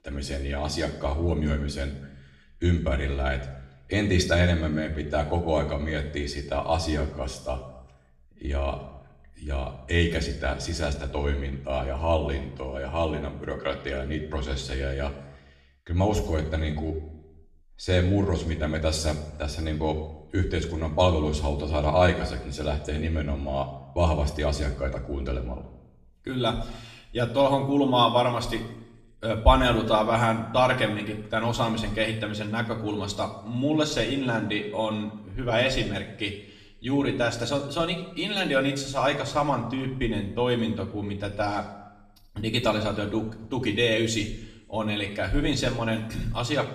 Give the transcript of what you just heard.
ja asiakkaan huomioimisen ympärillä, Et entistä enemmän meidän pitää koko aika miettiä sitä asiakasta ja ja Eikä sitä sisäistä toimintaa ja hallintoa ja hallinnan byrokratiaa ja niitä prosesseja. Ja kyllä, mä uskon, että niin kuin se murros, mitä me tässä, tässä niin kuin yhteiskunnan palveluissa saada aikaiseksi, niin se lähtee nimenomaan vahvasti asiakkaita kuuntelemalla. Kyllä. Ja tuohon kulmaan varmasti paneudutaan vähän tarkemminkin tämän osaamisen kehittämisen näkökulmasta. Mulle se Inlandi on hyvä esimerkki. Juuri tästä. Se on, se on, Inlandi on itse asiassa aika samantyyppinen toiminto kuin mitä tämä tuki D9 on, eli hyvin sellainen